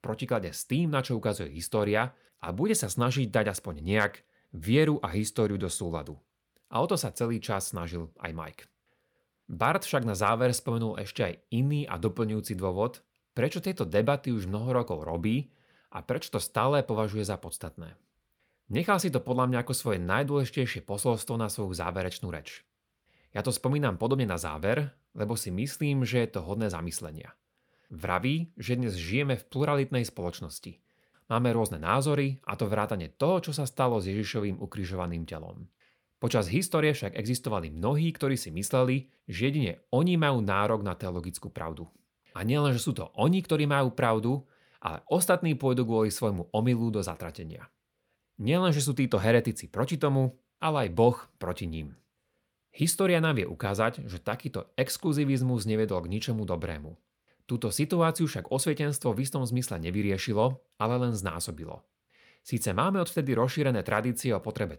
protiklade s tým, na čo ukazuje história a bude sa snažiť dať aspoň nejak vieru a históriu do súladu. A o to sa celý čas snažil aj Mike. Bart však na záver spomenul ešte aj iný a doplňujúci dôvod, prečo tieto debaty už mnoho rokov robí a prečo to stále považuje za podstatné. Nechal si to podľa mňa ako svoje najdôležitejšie posolstvo na svoju záverečnú reč. Ja to spomínam podobne na záver, lebo si myslím, že je to hodné zamyslenia. Vraví, že dnes žijeme v pluralitnej spoločnosti. Máme rôzne názory a to vrátane toho, čo sa stalo s Ježišovým ukrižovaným telom. Počas histórie však existovali mnohí, ktorí si mysleli, že jedine oni majú nárok na teologickú pravdu. A nielen, že sú to oni, ktorí majú pravdu, ale ostatní pôjdu kvôli svojmu omilu do zatratenia. Nielen, že sú títo heretici proti tomu, ale aj Boh proti ním. História nám vie ukázať, že takýto exkluzivizmus nevedol k ničomu dobrému. Túto situáciu však osvietenstvo v istom zmysle nevyriešilo, ale len znásobilo. Síce máme odvtedy rozšírené tradície o potrebe